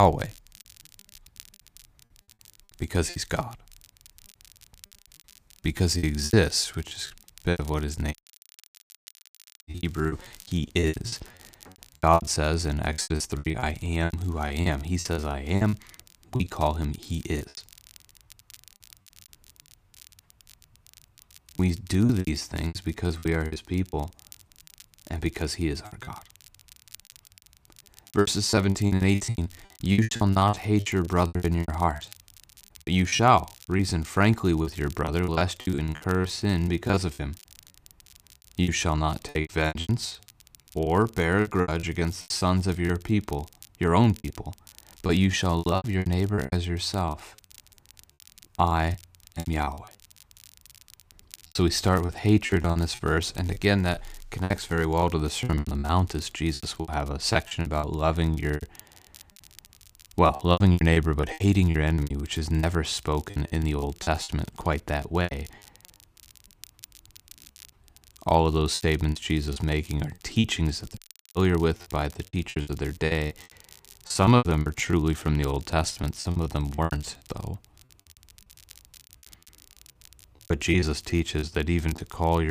because He's God. Because he exists, which is a bit of what his name the Hebrew, he is. God says in Exodus 3, I am who I am. He says, I am. We call him, he is. We do these things because we are his people and because he is our God. Verses 17 and 18 You shall not hate your brother in your heart, but you shall. Reason frankly with your brother, lest you incur sin because of him. You shall not take vengeance, or bear a grudge against the sons of your people, your own people, but you shall love your neighbor as yourself. I am Yahweh. So we start with hatred on this verse, and again that connects very well to the sermon, on the Mount. As Jesus will have a section about loving your. Well, loving your neighbor but hating your enemy, which is never spoken in the Old Testament quite that way. All of those statements Jesus making are teachings that they're familiar with by the teachers of their day. Some of them are truly from the Old Testament, some of them weren't, though. But Jesus teaches that even to call